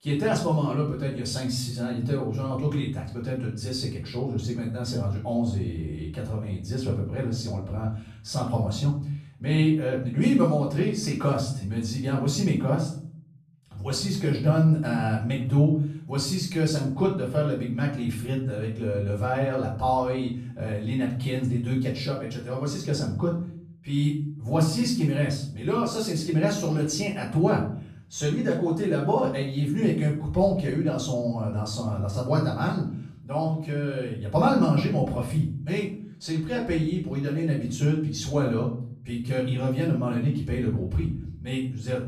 qui était à ce moment-là, peut-être il y a 5-6 ans, il était aux alentours que les taxes, peut-être 10 et quelque chose. Je sais que maintenant, c'est rendu 11 et 90 à peu près, là, si on le prend sans promotion. Mais euh, lui, il m'a montré ses costes. Il m'a dit, voici mes costes. Voici ce que je donne à McDo. Voici ce que ça me coûte de faire le Big Mac, les frites avec le, le verre, la paille, euh, les napkins, les deux ketchup, etc. Voici ce que ça me coûte. Puis voici ce qui me reste. Mais là, ça, c'est ce qui me reste sur le tien à toi. Celui d'à côté là-bas, elle, il est venu avec un coupon qu'il a eu dans, son, dans, son, dans sa boîte à mal. Donc, euh, il a pas mal mangé mon profit. Mais c'est le prêt à payer pour lui donner une habitude, puis il soit là. Puis qu'ils reviennent à un moment donné qui paye le gros prix. Mais je veux dire,